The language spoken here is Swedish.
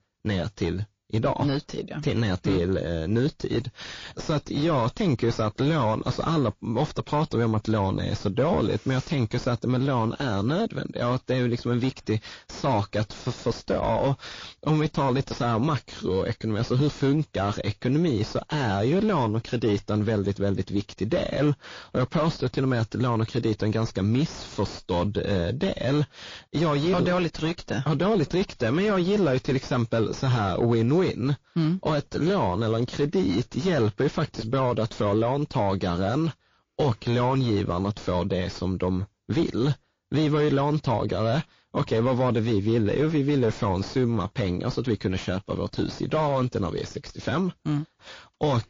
ner till idag, nutid, ja. till, ner till mm. nutid. Så att jag tänker ju så att lån, alltså alla, ofta pratar vi om att lån är så dåligt, men jag tänker så att att lån är nödvändigt, och att det är liksom en viktig sak att för, förstå. Och om vi tar lite så här makroekonomi, alltså hur funkar ekonomi? Så är ju lån och kredit en väldigt, väldigt viktig del. Och jag påstår till och med att lån och kredit är en ganska missförstådd del. Jag gillar, har dåligt rykte. Har dåligt rykte, men jag gillar ju till exempel så här win-win. Mm. Och ett lån eller en kredit hjälper ju faktiskt både att få låntagaren och långivaren att få det som de vill. Vi var ju låntagare, okej vad var det vi ville? Jo vi ville få en summa pengar så att vi kunde köpa vårt hus idag och inte när vi är 65. Mm.